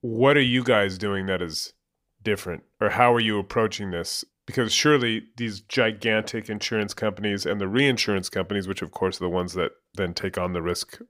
What are you guys doing that is different, or how are you approaching this? Because surely these gigantic insurance companies and the reinsurance companies, which of course are the ones that then take on the risk